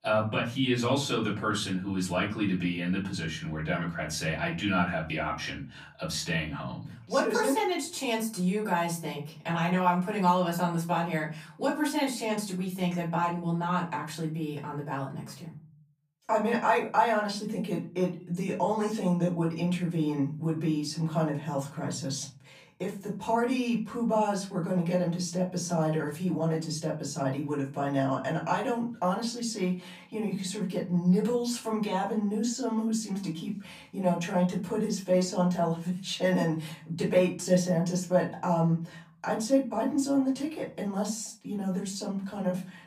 uh, but he is also the person who is likely to be in the position where Democrats say, I do not have the option of staying home. What Susan? percentage chance do you guys think? And I know I'm putting all of us on the spot here. What percentage chance do we think that Biden will not actually be on the ballot next year? I mean, I, I honestly think it, it the only thing that would intervene would be some kind of health crisis. If the party poobahs were going to get him to step aside or if he wanted to step aside, he would have by now. And I don't honestly see, you know, you can sort of get nibbles from Gavin Newsom, who seems to keep, you know, trying to put his face on television and debate DeSantis. But um, I'd say Biden's on the ticket unless, you know, there's some kind of